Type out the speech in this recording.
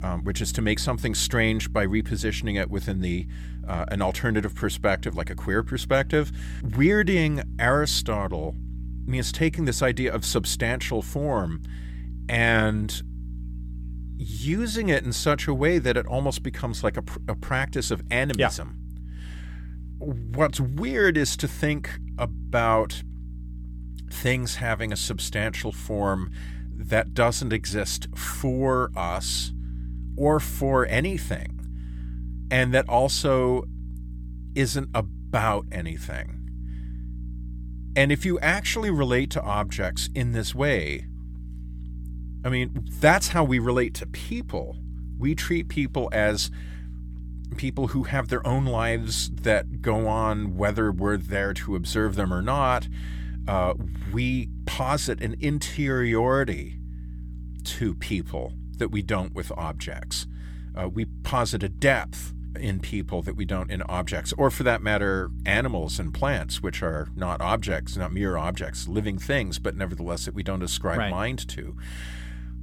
which is to make something strange by repositioning it within the uh, an alternative perspective, like a queer perspective. Weirding Aristotle means taking this idea of substantial form and using it in such a way that it almost becomes like a, pr- a practice of animism. Yeah. What's weird is to think about things having a substantial form that doesn't exist for us or for anything, and that also isn't about anything. And if you actually relate to objects in this way, I mean, that's how we relate to people. We treat people as. People who have their own lives that go on, whether we're there to observe them or not, uh, we posit an interiority to people that we don't with objects. Uh, we posit a depth in people that we don't in objects, or for that matter, animals and plants, which are not objects, not mere objects, living things, but nevertheless that we don't ascribe right. mind to.